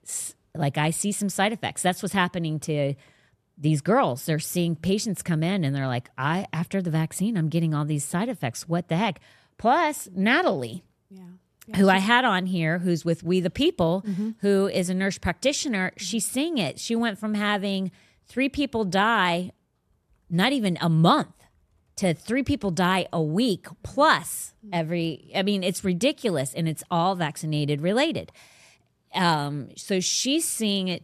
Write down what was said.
like I see some side effects. That's what's happening to these girls. They're seeing patients come in, and they're like, "I after the vaccine, I'm getting all these side effects." What the heck? Plus, Natalie, yeah. Yeah, who I had on here, who's with We the People, mm-hmm. who is a nurse practitioner, she's seeing it. She went from having three people die, not even a month to three people die a week plus every i mean it's ridiculous and it's all vaccinated related um, so she's seeing it